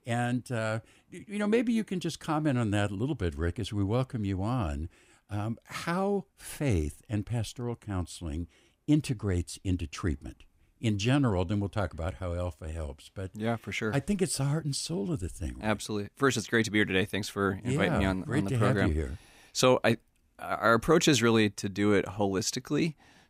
and uh, you know maybe you can just comment on that a little bit rick as we welcome you on um, how faith and pastoral counseling integrates into treatment in general, then we'll talk about how alpha helps. But yeah, for sure. I think it's the heart and soul of the thing. Right? Absolutely. First, it's great to be here today. Thanks for inviting yeah, me on, on the program. Great to have you here. So, I, our approach is really to do it holistically.